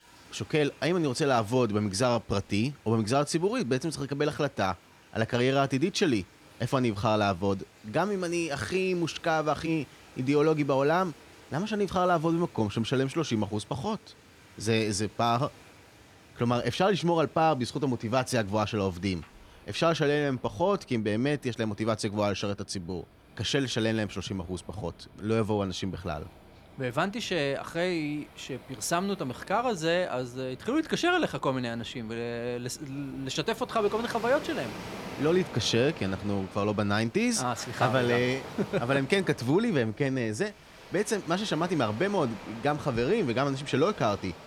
שוקל, האם אני רוצה לעבוד במגזר הפרטי או במגזר הציבורי? בעצם צריך לקבל החלטה על הקריירה העתידית שלי. איפה אני אבחר לעבוד? גם אם אני הכי מושקע והכי אידיאולוגי בעולם, למה שאני אבחר לעבוד במקום שמשלם 30% פחות? זה, זה פער. כלומר, אפשר לשמור על פער בזכות המוטיבציה הגבוהה של העובדים. אפשר לשלם להם פחות, כי אם באמת יש להם מוטיבציה גבוהה לשרת את הציבור. קשה לשלם להם 30% פחות, לא יבואו אנשים בכלל. והבנתי שאחרי שפרסמנו את המחקר הזה, אז התחילו להתקשר אליך כל מיני אנשים ולשתף ול, אותך בכל מיני חוויות שלהם. לא להתקשר, כי אנחנו כבר לא בניינטיז, אבל, אבל הם כן כתבו לי והם כן זה. בעצם מה ששמעתי מהרבה מאוד, גם חברים וגם אנשים שלא הכרתי,